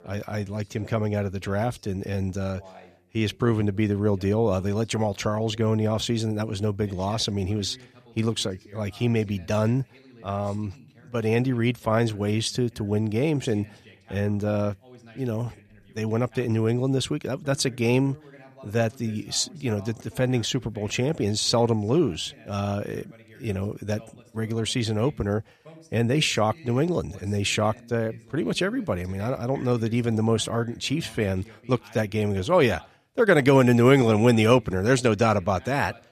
I, I liked him coming out of the draft and, and, uh, he has proven to be the real deal. Uh, they let Jamal Charles go in the off season and that was no big loss. I mean, he was, he looks like, like he may be done, um, but Andy Reid finds ways to to win games, and and uh, you know they went up to New England this week. That, that's a game that the you know the defending Super Bowl champions seldom lose. Uh, you know that regular season opener, and they shocked New England, and they shocked uh, pretty much everybody. I mean, I don't know that even the most ardent Chiefs fan looked at that game and goes, "Oh yeah, they're going to go into New England and win the opener." There's no doubt about that.